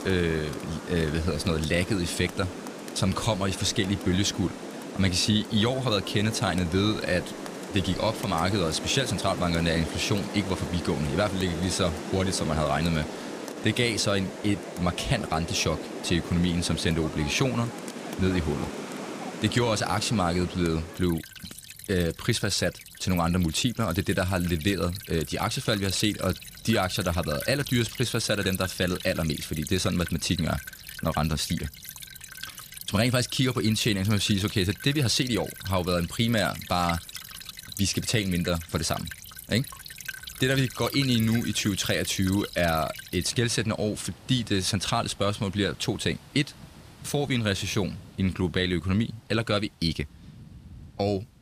øh, øh, hvad hedder det, sådan noget effekter, som kommer i forskellige bølgeskuld. Og man kan sige, at i år har været kendetegnet ved, at det gik op for markedet, og specielt centralbankerne at inflation ikke var forbigående. I hvert fald ikke lige så hurtigt, som man havde regnet med. Det gav så en, et markant rentesjok til økonomien, som sendte obligationer ned i hullet. Det gjorde også, at aktiemarkedet blev, blev øh, til nogle andre multipler, og det er det, der har leveret øh, de aktiefald, vi har set, og de aktier, der har været allerdyrest prisfastsat, er dem, der er faldet allermest, fordi det er sådan, matematikken er, når renter stiger. Så man rent faktisk kigger på indtjening, så man siger, okay, så det, vi har set i år, har jo været en primær bare, vi skal betale mindre for det samme. Ikke? Det, der vi går ind i nu i 2023, er et skældsættende år, fordi det centrale spørgsmål bliver to ting. Et, Får vi en recession i den globale økonomi, eller gør vi ikke? Og